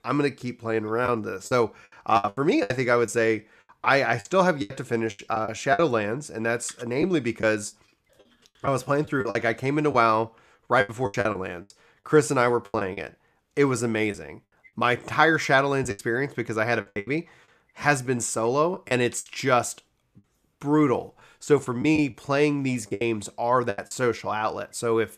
I'm gonna keep playing around this so uh for me I think I would say I, I still have yet to finish uh shadowlands and that's namely because I was playing through like I came into wow right before shadowlands Chris and I were playing it it was amazing my entire shadowlands experience because I had a baby has been solo and it's just brutal so for me playing these games are that social outlet so if